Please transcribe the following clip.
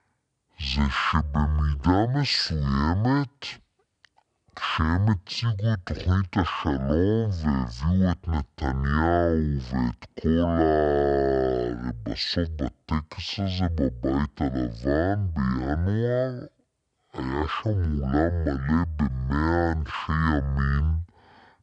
כשהם הציגו את תוכנית השלום והביאו את נתניהו ואת כל ה... הרי בסוף בטקס הזה בבית הלבן בינואר, היה שם אולם מלא במאה אנשי ימין,